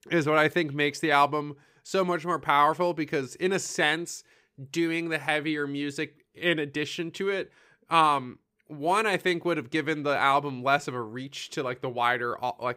is what I think makes the album so much more powerful because, in a sense, doing the heavier music in addition to it, um, one I think would have given the album less of a reach to like the wider